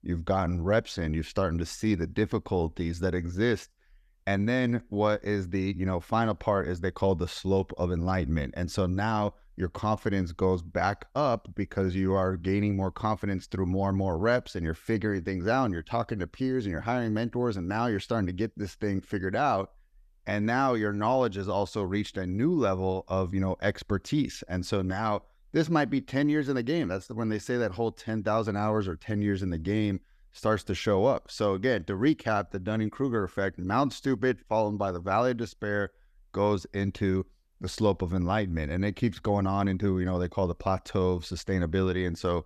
you've gotten reps in, you're starting to see the difficulties that exist. And then, what is the you know final part is they call the slope of enlightenment. And so now your confidence goes back up because you are gaining more confidence through more and more reps, and you're figuring things out, and you're talking to peers, and you're hiring mentors, and now you're starting to get this thing figured out. And now your knowledge has also reached a new level of you know expertise. And so now this might be ten years in the game. That's when they say that whole ten thousand hours or ten years in the game. Starts to show up. So, again, to recap the Dunning Kruger effect, Mount Stupid, followed by the Valley of Despair, goes into the slope of enlightenment. And it keeps going on into, you know, they call the plateau of sustainability. And so